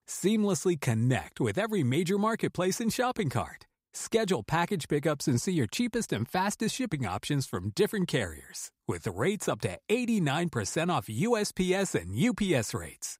seamlessly connect with every major marketplace and shopping cart. Schedule package pickups and see your cheapest and fastest shipping options from different carriers. With rates up to 89% off USPS and UPS rates.